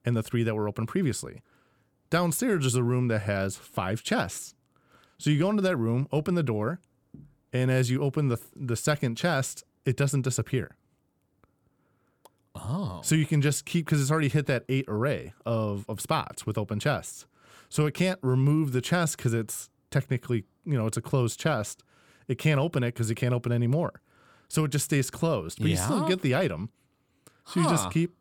and the three that were open previously. Downstairs is a room that has five chests. So you go into that room, open the door, and as you open the, the second chest, it doesn't disappear. Oh. So you can just keep, because it's already hit that eight array of of spots with open chests. So it can't remove the chest because it's technically, you know, it's a closed chest. It can't open it because it can't open anymore. So it just stays closed, but you still get the item. So you just keep